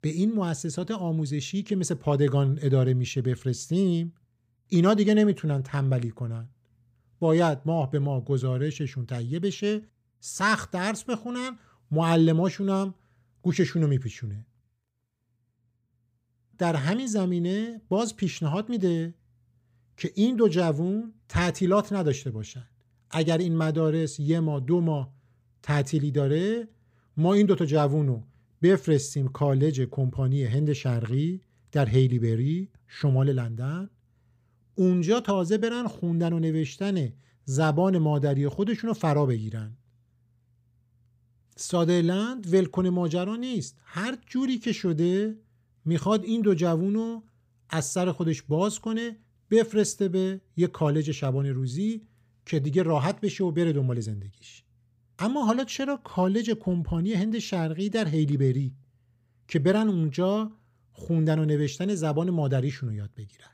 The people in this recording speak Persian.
به این موسسات آموزشی که مثل پادگان اداره میشه بفرستیم اینا دیگه نمیتونن تنبلی کنن باید ماه به ماه گزارششون تهیه بشه سخت درس بخونن معلماشون هم گوششون رو میپیچونه در همین زمینه باز پیشنهاد میده که این دو جوون تعطیلات نداشته باشند اگر این مدارس یه ما دو ماه تعطیلی داره ما این دو تا جوون رو بفرستیم کالج کمپانی هند شرقی در هیلیبری شمال لندن اونجا تازه برن خوندن و نوشتن زبان مادری خودشونو فرا بگیرن ساده لند ولکن ماجرا نیست هر جوری که شده میخواد این دو جوونو از سر خودش باز کنه بفرسته به یه کالج شبان روزی که دیگه راحت بشه و بره دنبال زندگیش اما حالا چرا کالج کمپانی هند شرقی در هیلیبری بری که برن اونجا خوندن و نوشتن زبان مادریشونو یاد